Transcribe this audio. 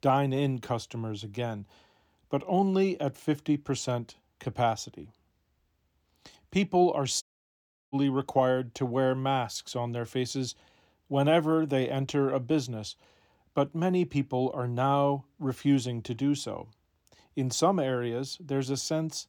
dine in customers again, but only at 50% capacity. People are still legally required to wear masks on their faces whenever they enter a business, but many people are now refusing to do so. In some areas, there's a sense